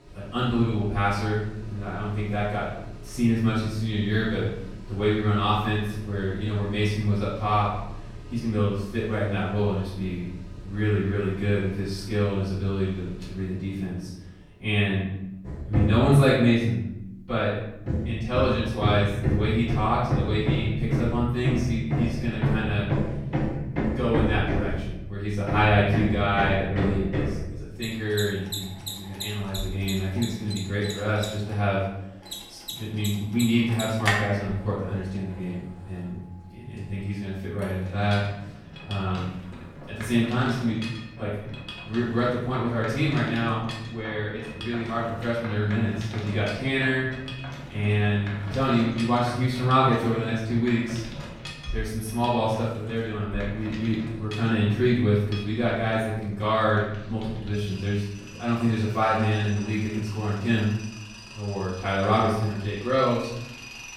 an unbelievable passer, and I don't think that got. Seen as much his senior year, but the way we run offense, where you know where Mason was up top, he's gonna be able to fit right in that role and just be really, really good with his skill and his ability to to read the defense. And I mean, no one's like Mason, but intelligence-wise, the way he talks and the way he picks up on things, he he's gonna kind of go in that direction where he's a high IQ guy that really is is a thinker and and is gonna analyze the game. And I think it's gonna be great for us just to have. I mean we need to have smart guys on the court that understand the game and, and I think he's going to fit right into that. Um, at the same time it's going to be like we're we're at the point with our team right now where it's really hard for freshmen to earn minutes cuz you got Tanner and I'm telling you, you you watch the Houston Rockets over the next 2 weeks there's some small ball stuff that they're doing that we we were kind of intrigued with cuz we got guys that can guard multiple positions. There's I don't think there's a five man in the league that can score on Kim or Tyler Robertson or Jake groves